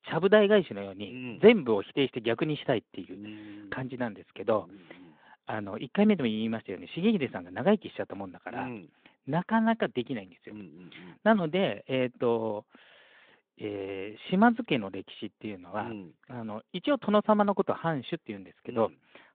茶舞台返しのように全部を否定して逆にしたいっていう感じなんですけど、うんうん、あの1回目でも言いましたように重秀さんが長生きしちゃったもんだから、うん、なかなかできないんですよ、うんうん、なので、えーとえー、島津家の歴史っていうのは、うん、あの一応殿様のことを藩主って言うんですけど、う